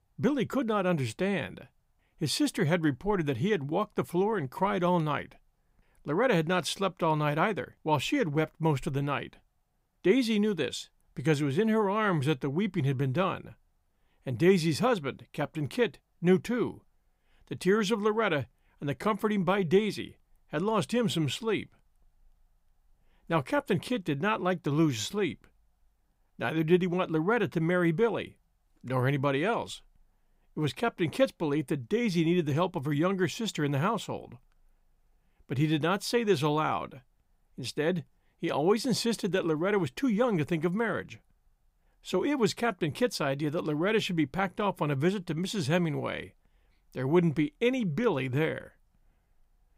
Billy could not understand. His sister had reported that he had walked the floor and cried all night. Loretta had not slept all night either, while she had wept most of the night. Daisy knew this because it was in her arms that the weeping had been done. And Daisy's husband, Captain Kit, knew too. The tears of Loretta and the comforting by Daisy had lost him some sleep. Now Captain Kit did not like to lose sleep. Neither did he want Loretta to marry Billy, nor anybody else. It was Captain Kit's belief that Daisy needed the help of her younger sister in the household. But he did not say this aloud. Instead, he always insisted that loretta was too young to think of marriage. so it was captain kitt's idea that loretta should be packed off on a visit to mrs. hemingway. there wouldn't be any billy there.